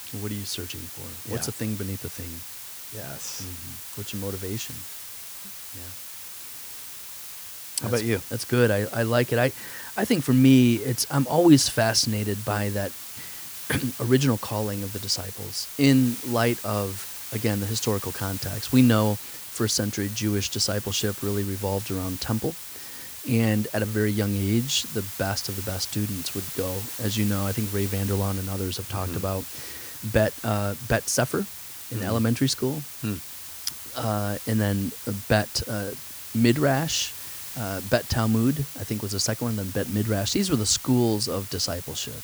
Uh, what are you searching for? Yeah. What's a thing beneath the thing? Yes. Mm-hmm. What's your motivation? Yeah. How that's, about you? That's good. I, I like it. I I think for me it's I'm always fascinated by that. Original calling of the disciples in light of again the historical context, we know first-century Jewish discipleship really revolved around temple, and at a very young age, the best of the best students would go. As you know, I think Ray Vanderlaan and others have talked mm-hmm. about Bet uh, Bet Suffer in mm-hmm. elementary school, mm-hmm. uh, and then Bet uh, Midrash. Uh, Bet Talmud, I think, was the second one. And then Bet Midrash. These were the schools of